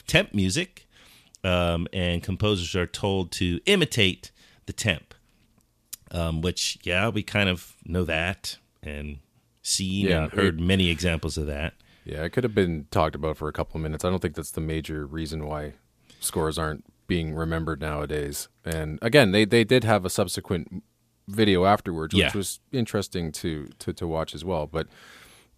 temp music. Um, and composers are told to imitate the temp, um, which, yeah, we kind of know that and seen yeah, and heard many examples of that. Yeah, it could have been talked about for a couple of minutes. I don't think that's the major reason why scores aren't being remembered nowadays. And again, they they did have a subsequent video afterwards, which yeah. was interesting to, to, to watch as well. But